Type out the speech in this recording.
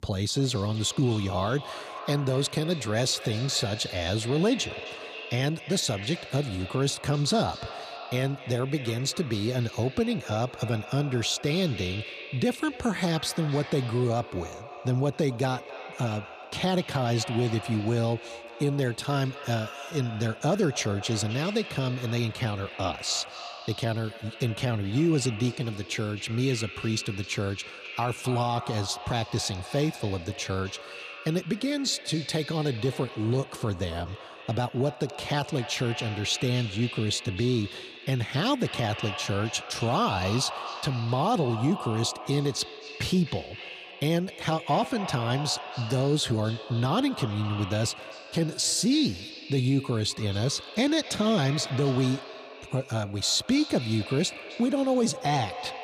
or on the schoolyard. And those can address things such as religion. And the subject of Eucharist comes up. And there begins to be an opening up of an understanding, different perhaps than what they grew up with, than what they got uh, catechized with, if you will, in their time uh, in their other churches. And now they come and they encounter us. They encounter, encounter you as a deacon of the church, me as a priest of the church, our flock as practicing faithful of the church. And it begins to take on a different look for them about what the Catholic Church understands Eucharist to be and how the Catholic Church tries to model Eucharist in its people. And how oftentimes those who are not in communion with us can see the Eucharist in us. And at times, though we uh, we speak of eucharist we don't always act